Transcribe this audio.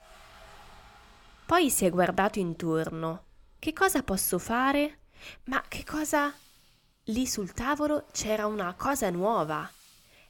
Poi si è guardato intorno. Che cosa posso fare? Ma che cosa... Lì sul tavolo c'era una cosa nuova.